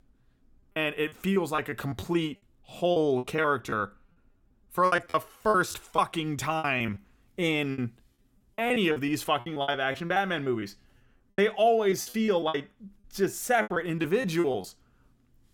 And it feels like a complete whole character for like the first fucking time in any of these fucking live action Batman movies. They always feel like just separate individuals.